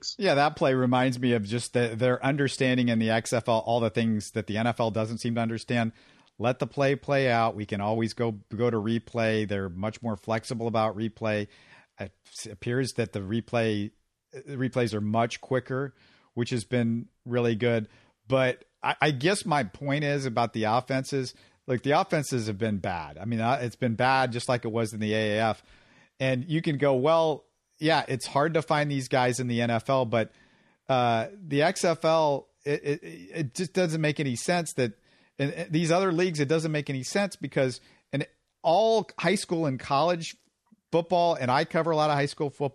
yeah, that play reminds me of just the, their understanding in the XFL all the things that the NFL doesn't seem to understand. Let the play play out. We can always go go to replay. They're much more flexible about replay. It appears that the replay the replays are much quicker, which has been really good. But I, I guess my point is about the offenses. Like the offenses have been bad. I mean, it's been bad just like it was in the AAF, and you can go well yeah it's hard to find these guys in the nfl but uh, the xfl it, it, it just doesn't make any sense that in, in these other leagues it doesn't make any sense because in all high school and college football and i cover a lot of high school